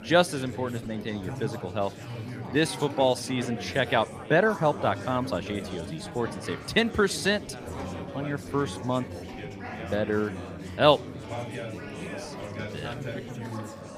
just as important as maintaining your physical health this football season check out betterhelp.com slash atozsports and save 10% on your first month betterhelp Big thanks to them.